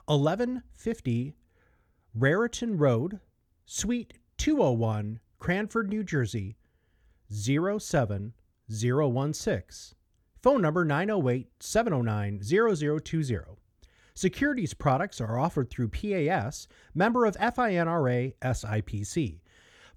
1150 raritan road suite 201 Cranford, New Jersey 07016. Phone number 908 709 0020. Securities products are offered through PAS, member of FINRA SIPC.